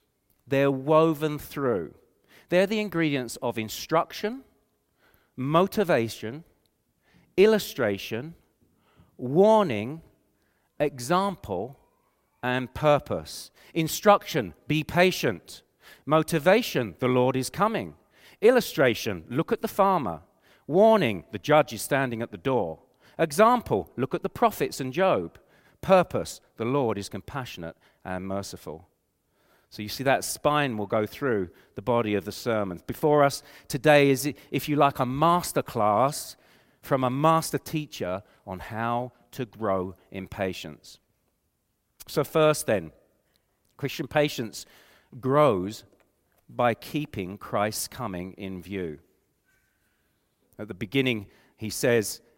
They're woven through. They're the ingredients of instruction, motivation, illustration, warning, example and purpose instruction be patient motivation the lord is coming illustration look at the farmer warning the judge is standing at the door example look at the prophets and job purpose the lord is compassionate and merciful so you see that spine will go through the body of the sermons before us today is if you like a master class from a master teacher on how to grow in patience so, first, then, Christian patience grows by keeping Christ's coming in view. At the beginning, he says,